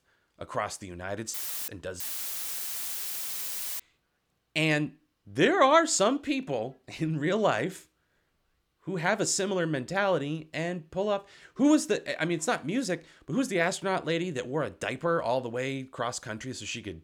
across the united states and does and there are some people in real life who have a similar mentality and pull up who was the I mean it's not music but who's the astronaut lady that wore a diaper all the way cross country so she could